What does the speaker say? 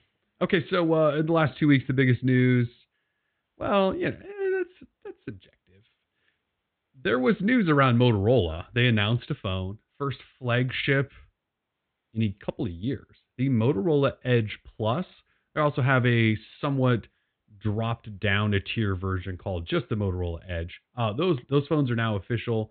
okay. So uh, in the last two weeks, the biggest news. Well, you know that's that's subjective. There was news around Motorola. They announced a phone, first flagship in a couple of years, the Motorola Edge Plus. They also have a somewhat dropped down a tier version called just the Motorola Edge. Uh, those those phones are now official.